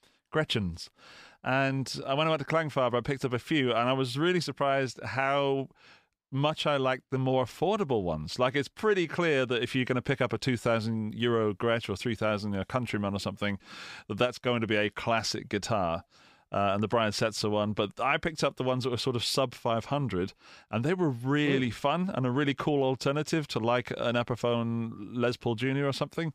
Gretchens, And I went about to Clangfarber. I picked up a few and I was really surprised how much i like the more affordable ones like it's pretty clear that if you're going to pick up a 2000 euro gretsch or 3000 you know, countryman or something that that's going to be a classic guitar uh, and the brian setzer one but i picked up the ones that were sort of sub 500 and they were really yeah. fun and a really cool alternative to like an epiphone les paul junior or something